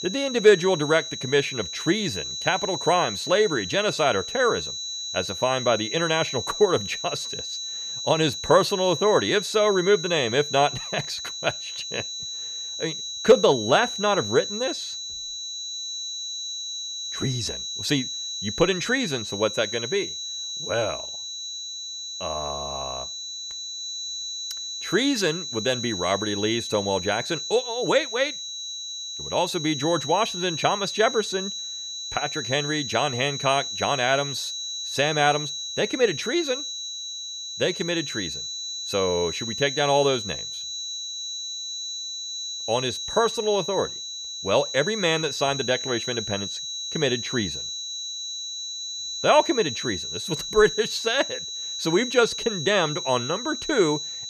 the individual direct the commission of treason, capital crime, slavery, genocide, or terrorism as defined by the International Court of Justice on his personal authority? If so, remove the name. If not, next question. I mean, Could the left not have written this? Treason. Well, see, you put in treason, so what's that going to be? Well uh treason would then be Robert E. Lee, Stonewall Jackson, oh, oh wait, wait. It would also be George Washington, Thomas Jefferson, Patrick Henry, John Hancock, John Adams, Sam Adams, they committed treason. They committed treason. So should we take down all those names? On his personal authority, well, every man that signed the Declaration of Independence committed treason they all committed treason this is what the british said so we've just condemned on number two